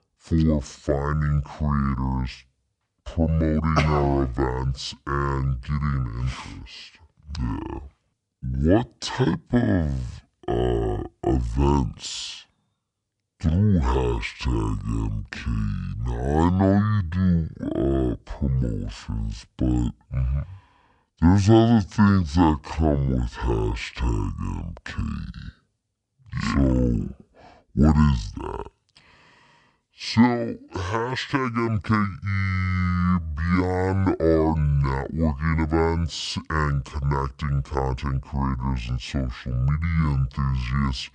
for finding creators promoting our events and getting interest yeah what type of uh events through hashtag mke now i know you do uh promotions but mm-hmm. there's other things that come with hashtag mke yeah. so what is that so hashtag mke beyond our networking events and connecting content creators and social media enthusiasts